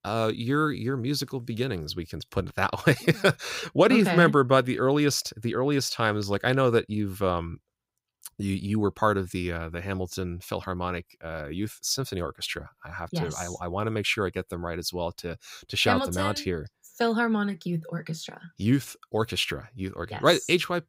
uh your your musical beginnings we can put it that way what okay. do you remember about the earliest the earliest times? like i know that you've um you you were part of the uh, the Hamilton Philharmonic uh, Youth Symphony Orchestra. I have yes. to. I, I want to make sure I get them right as well. To, to shout Hamilton them out here. Philharmonic Youth Orchestra. Youth Orchestra. Youth Orchestra. Right. H Y